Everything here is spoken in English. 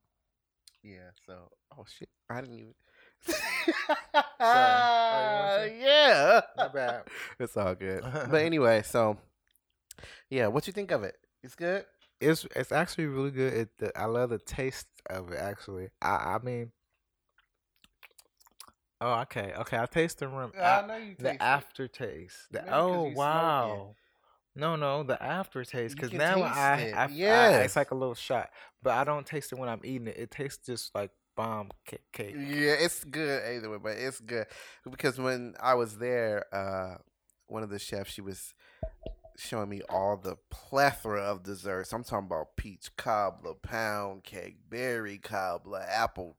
Yeah. So oh shit, I didn't even. uh, yeah. yeah. Not bad. it's all good. but anyway, so yeah, what do you think of it? It's good. It's, it's actually really good. It, the I love the taste of it. Actually, I I mean, oh okay okay. I taste the room. Yeah, I, I the taste aftertaste. The oh you wow, smoking. no no the aftertaste. Because now taste I, it. I yeah it's like a little shot, but I don't taste it when I'm eating it. It tastes just like bomb cake. Yeah, it's good either way, but it's good because when I was there, uh, one of the chefs she was showing me all the plethora of desserts i'm talking about peach cobbler pound cake berry cobbler apple